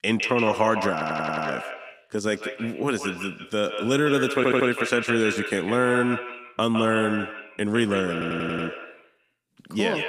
internal hard drive. Cause like what is it? The the literate of the twenty first century those you can't learn, unlearn, and relearn. Cool. Yeah